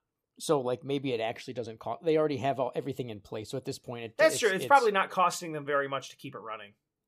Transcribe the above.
So like, maybe it actually doesn't cost. They already have all, everything in place. So at this point, it, that's it's, true. It's, it's probably not costing them very much to keep it running.